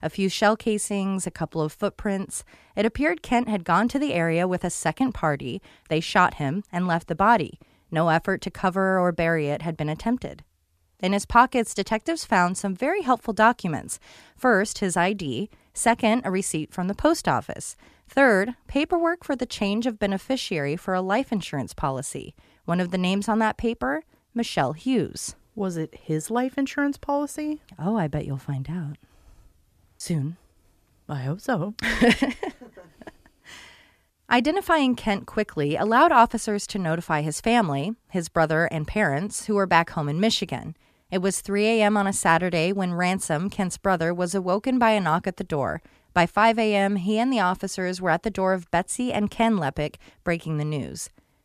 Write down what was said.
A few shell casings, a couple of footprints. It appeared Kent had gone to the area with a second party. They shot him and left the body. No effort to cover or bury it had been attempted. In his pockets, detectives found some very helpful documents. First, his ID. Second, a receipt from the post office. Third, paperwork for the change of beneficiary for a life insurance policy. One of the names on that paper, Michelle Hughes. Was it his life insurance policy? Oh, I bet you'll find out. Soon. I hope so. Identifying Kent quickly allowed officers to notify his family, his brother and parents, who were back home in Michigan. It was three AM on a Saturday when Ransom, Kent's brother, was awoken by a knock at the door. By five AM, he and the officers were at the door of Betsy and Ken Lepick breaking the news.